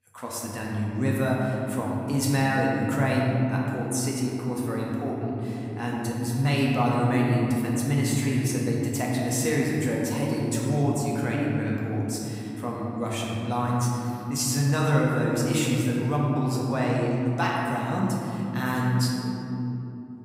across the Danube River from Ismail in Ukraine, that port city, of course, very important. And it was made by the Romanian Defense Ministry, who said they detected a series of drones heading towards Ukrainian river ports from Russian lines. This is another of those issues that rumbles away in the background. And